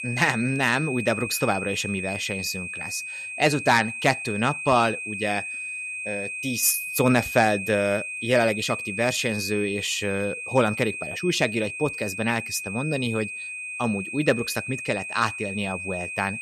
nem, nem, új továbbra is a mi versenyszünk lesz. Ezután kettő nappal, ugye 10 Zonnefeld jelenleg is aktív versenyző, és holland kerékpáros újságíró egy podcastben elkezdte mondani, hogy amúgy Ujdebruksnak mit kellett átélnie a Vueltán,